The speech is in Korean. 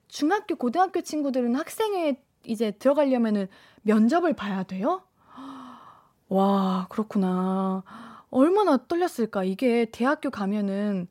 중학교 고등학교 친구들은 학생회 이제 들어가려면은 면접을 봐야 돼요 와 그렇구나 얼마나 떨렸을까 이게 대학교 가면은